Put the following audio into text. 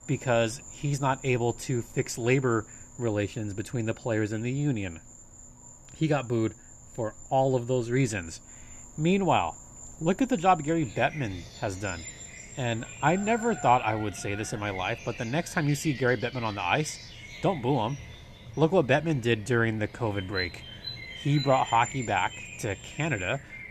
because he's not able to fix labor relations between the players in the union. He got booed for all of those reasons. Meanwhile, look at the job Gary Bettman has done. And I never thought I would say this in my life, but the next time you see Gary Bettman on the ice, don't boo him. Look what Bettman did during the COVID break. He brought hockey back to Canada,